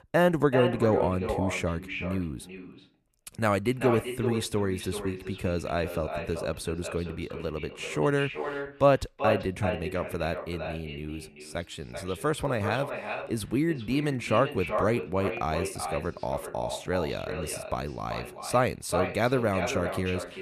and we're going to go on to shark news now I did go with three stories this week because I felt that this episode was going to be a little bit shorter, but I did try to make up for that in the news section. So the first one I have is Weird Demon Shark with bright white eyes discovered off Australia, and this is by Live Science. So gather round shark heroes,